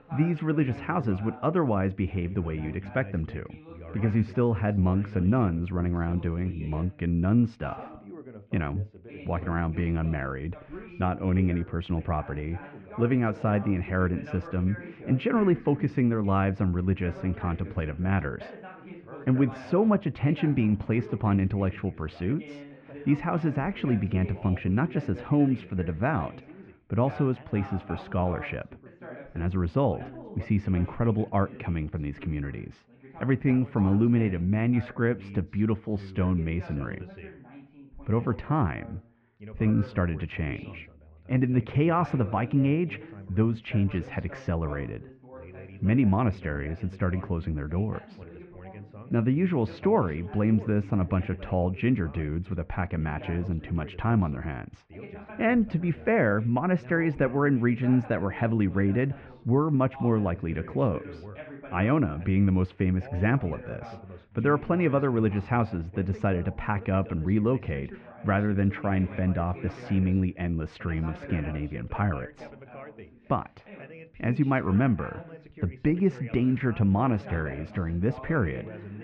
these religious houses would otherwise behave the way you'd expect them to, because you still had monks and nuns running around doing monk and nun stuff. You know, Walking around being unmarried, not owning any personal property, living outside the inheritance system, and generally focusing their lives on religious and contemplative matters. And with so much attention being placed upon intellectual pursuits, these houses actually began to function not just as homes for the devout, but also as places for scholarship. And as a result, we see some incredible art coming from these communities everything from illuminated manuscripts to beautiful stone masonry. But over time, Things started to change. And in the chaos of the Viking Age, those changes had accelerated. Many monasteries had started closing their doors. Now, the usual story blames this on a bunch of tall ginger dudes with a pack of matches and too much time on their hands. And to be fair, monasteries that were in regions that were heavily raided were much more likely to close. Iona being the most famous example of this. But there are plenty of other religious houses that decided to pack up and relocate rather than try and fend off the seemingly endless stream of Scandinavian pirates. But, as you might remember, the biggest danger to monasteries during this period